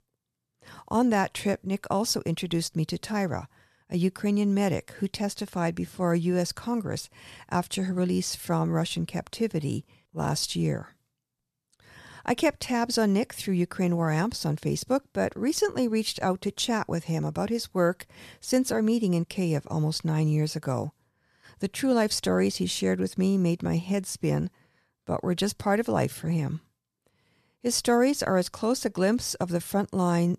On that trip, Nick also introduced me to Tyra. A Ukrainian medic who testified before a US Congress after her release from Russian captivity last year. I kept tabs on Nick through Ukraine War Amps on Facebook, but recently reached out to chat with him about his work since our meeting in Kiev almost nine years ago. The true life stories he shared with me made my head spin, but were just part of life for him. His stories are as close a glimpse of the frontline